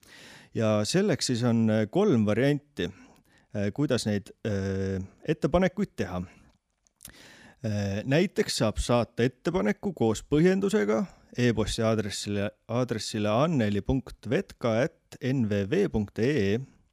. ja selleks siis on kolm varianti , kuidas neid ettepanekuid teha . näiteks saab saata ettepaneku koos põhjendusega e-posti aadressile , aadressile anneli.vetka.nvv.ee